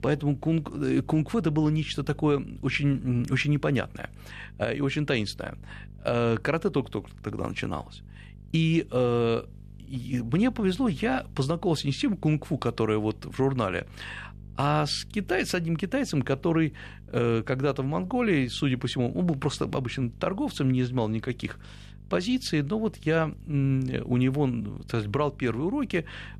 поэтому кунг-фу это было нечто такое очень, очень непонятное и очень таинственное. Карате только, только тогда начиналось. И и мне повезло, я познакомился не с тем кунг-фу, которое вот в журнале, а с китайцем, с одним китайцем, который когда-то в Монголии, судя по всему, он был просто обычным торговцем, не изнимал никаких позиций. Но вот я у него, то есть, брал первые уроки,